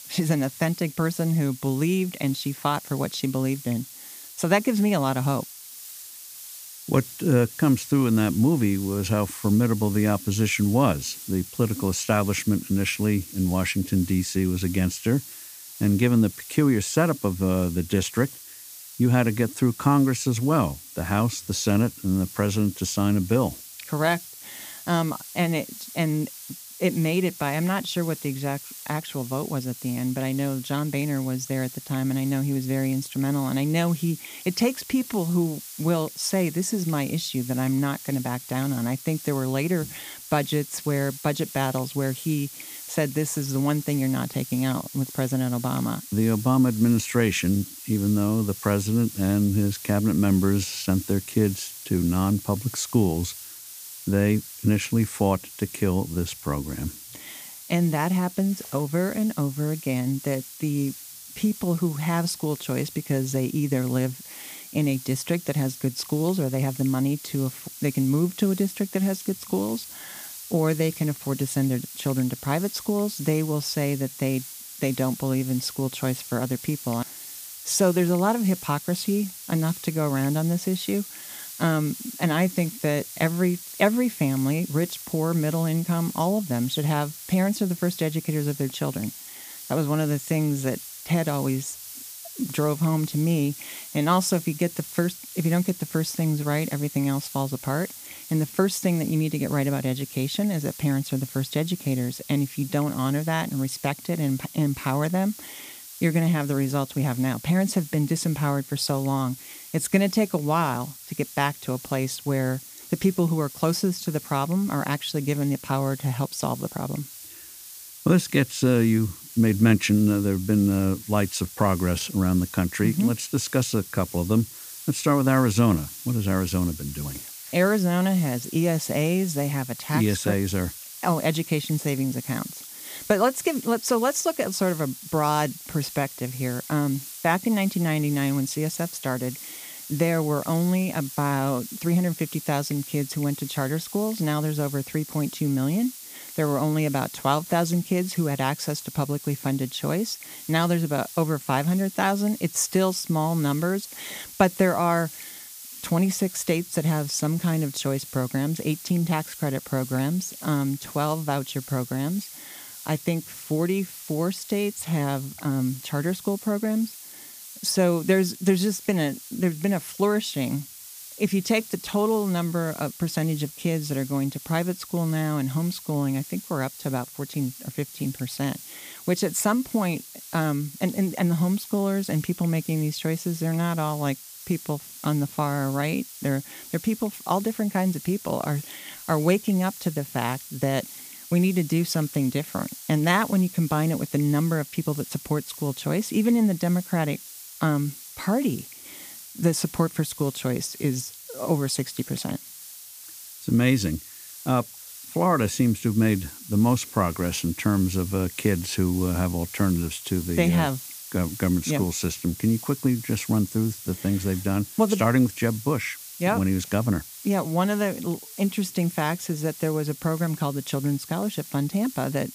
she's an authentic person who believed and she fought for what she believed in. So that gives me a lot of hope. What uh, comes through in that movie was how formidable the opposition was. The political establishment initially in Washington D.C. was against her, and given the peculiar setup of uh, the district, you had to get through Congress as well—the House, the Senate, and the President—to sign a bill. Correct, um, and it and. It made it by, I'm not sure what the exact actual vote was at the end, but I know John Boehner was there at the time and I know he was very instrumental. And I know he, it takes people who will say, this is my issue that I'm not going to back down on. I think there were later budgets where, budget battles where he said, this is the one thing you're not taking out with President Obama. The Obama administration, even though the president and his cabinet members sent their kids to non public schools, they initially fought to kill this program and that happens over and over again that the people who have school choice because they either live in a district that has good schools or they have the money to aff- they can move to a district that has good schools or they can afford to send their children to private schools they will say that they they don't believe in school choice for other people so there's a lot of hypocrisy enough to go around on this issue, um, and I think that every every family, rich, poor, middle income, all of them should have parents are the first educators of their children. That was one of the things that Ted always drove home to me. And also, if you get the first, if you don't get the first things right, everything else falls apart. And the first thing that you need to get right about education is that parents are the first educators. And if you don't honor that and respect it and empower them you're going to have the results we have now parents have been disempowered for so long it's going to take a while to get back to a place where the people who are closest to the problem are actually given the power to help solve the problem well this gets uh, you made mention uh, there have been uh, lights of progress around the country mm-hmm. let's discuss a couple of them let's start with arizona what has arizona been doing Arizona has ESAs; they have a tax. ESAs group. are oh, education savings accounts. But let's give let's so let's look at sort of a broad perspective here. Um, back in 1999, when CSF started, there were only about 350 thousand kids who went to charter schools. Now there's over 3.2 million. There were only about 12 thousand kids who had access to publicly funded choice. Now there's about over 500 thousand. It's still small numbers, but there are. 26 states that have some kind of choice programs 18 tax credit programs um, 12 voucher programs I think 44 states have um, charter school programs so there's there's just been a there's been a flourishing if you take the total number of percentage of kids that are going to private school now and homeschooling I think we're up to about 14 or 15 percent which at some point um, and, and and the homeschoolers and people making these choices they're not all like People on the far right, they're, they're people – all different kinds of people are, are waking up to the fact that we need to do something different. And that when you combine it with the number of people that support school choice, even in the Democratic um, Party, the support for school choice is over 60 percent. It's amazing. Uh, Florida seems to have made the most progress in terms of uh, kids who uh, have alternatives to the – They uh, have. Government school yep. system. Can you quickly just run through the things they've done, well, the, starting with Jeb Bush yep. when he was governor? Yeah, one of the interesting facts is that there was a program called the Children's Scholarship Fund Tampa that